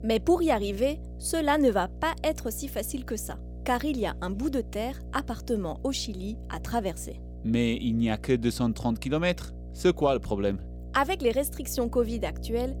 Mais pour y arriver, cela ne va pas être si facile que ça, car il y a un bout de terre appartement au Chili à traverser. Mais il n'y a que 230 km. C'est quoi le problème Avec les restrictions COVID actuelles,